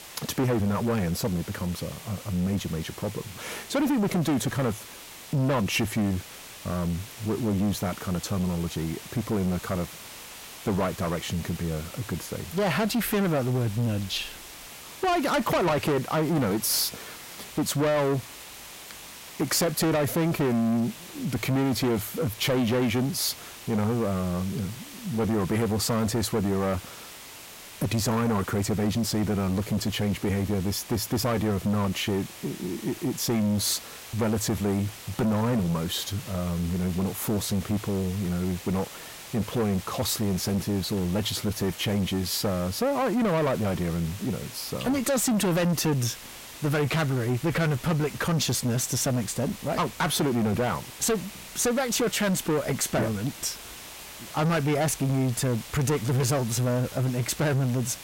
to behave in that way. And suddenly it becomes a, a major, major problem. So, anything we can do to kind of nudge, if you um, will use that kind of terminology, people in the kind of the right direction could be a, a good thing. Yeah, how do you feel about the word nudge? Well, I, I quite like it. I, you know, it's it's well accepted. I think in the community of of change agents, you know, uh, you know whether you're a behavioural scientist, whether you're a a or a creative agency that are looking to change behaviour, this this this idea of nudge it it, it seems relatively benign, almost. Um, you know, we're not forcing people. You know, we're not. Employing costly incentives or legislative changes, Uh, so you know I like the idea, and you know it's. uh... And it does seem to have entered the vocabulary, the kind of public consciousness to some extent, right? Oh, absolutely, no doubt. So, so back to your transport experiment, I might be asking you to predict the results of of an experiment that's